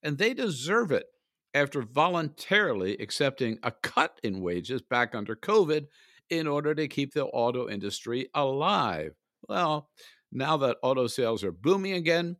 and they deserve it after voluntarily accepting a cut in wages back under COVID in order to keep the auto industry alive. Well, now that auto sales are booming again,